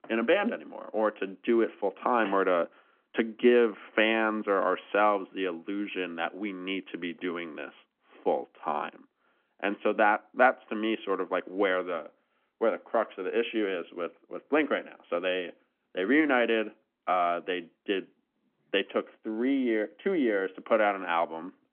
in a band anymore or to do it full-time or to to give fans or ourselves the illusion that we need to be doing this full time, and so that that's to me sort of like where the where the crux of the issue is with with Blink right now. So they they reunited, uh, they did they took three year two years to put out an album